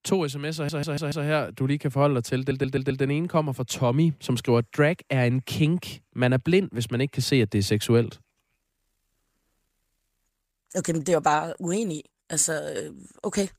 To sms'er her, du lige kan forholde dig til. Den ene kommer fra Tommy, som skriver, at drag er en kink. Man er blind, hvis man ikke kan se, at det er seksuelt. Okay, men det var bare uenig. Altså, okay.